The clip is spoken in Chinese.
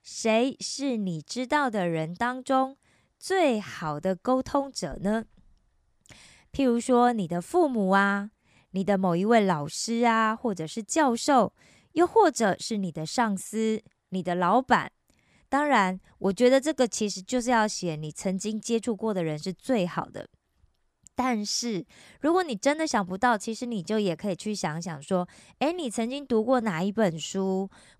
谁是你知道的人当中最好的沟通者呢？譬如说，你的父母啊，你的某一位老师啊，或者是教授，又或者是你的上司、你的老板。当然，我觉得这个其实就是要写你曾经接触过的人是最好的。但是，如果你真的想不到，其实你就也可以去想想说，诶，你曾经读过哪一本书